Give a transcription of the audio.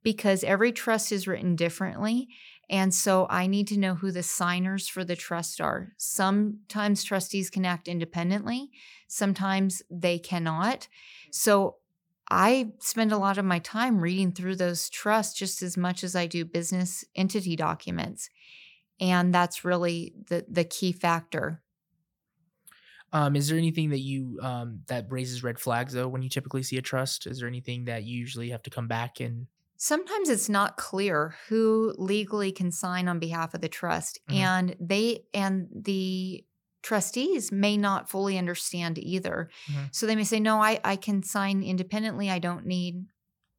because every trust is written differently. And so I need to know who the signers for the trust are. Sometimes trustees can act independently; sometimes they cannot. So I spend a lot of my time reading through those trusts, just as much as I do business entity documents. And that's really the the key factor. Um, is there anything that you um, that raises red flags though when you typically see a trust? Is there anything that you usually have to come back and? sometimes it's not clear who legally can sign on behalf of the trust mm-hmm. and they and the trustees may not fully understand either mm-hmm. so they may say no I, I can sign independently i don't need